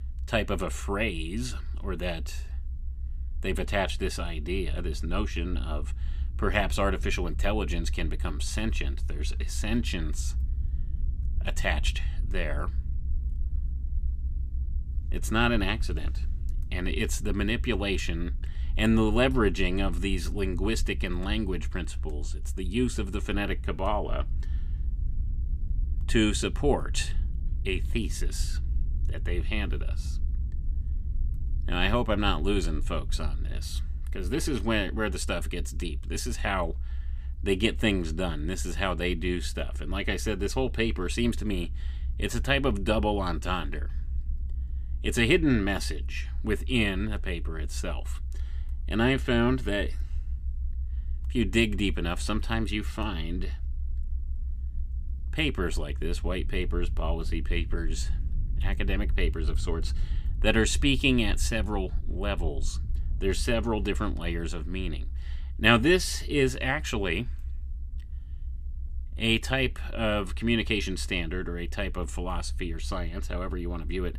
type of a phrase or that they've attached this idea, this notion of perhaps artificial intelligence can become sentient. There's a sentience attached there. It's not an accident. And it's the manipulation and the leveraging of these linguistic and language principles. It's the use of the phonetic Kabbalah to support a thesis that they've handed us. And I hope I'm not losing folks on this, because this is where, where the stuff gets deep. This is how they get things done, this is how they do stuff. And like I said, this whole paper seems to me it's a type of double entendre. It's a hidden message within the paper itself. And I found that if you dig deep enough, sometimes you find papers like this, white papers, policy papers, academic papers of sorts that are speaking at several levels. There's several different layers of meaning. Now this is actually a type of communication standard or a type of philosophy or science however you want to view it